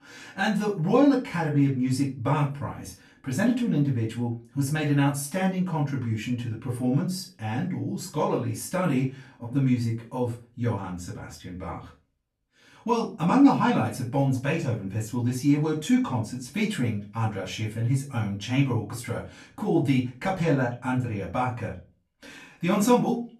and the royal academy of music bach prize presented to an individual who has made an outstanding contribution to the performance and or scholarly study of the music of johann sebastian bach well, among the highlights at Bonn's Beethoven Festival this year were two concerts featuring Andras Schiff and his own chamber orchestra, called the Cappella Andrea Bacca. The ensemble,